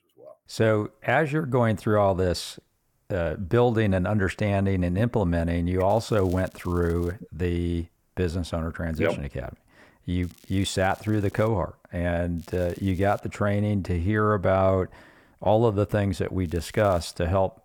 as well so as you're going through all this uh, building and understanding and implementing you also went through the, Business Owner Transition yep. Academy. You you sat through the cohort and uh, you got the training to hear about all of the things that we discussed to help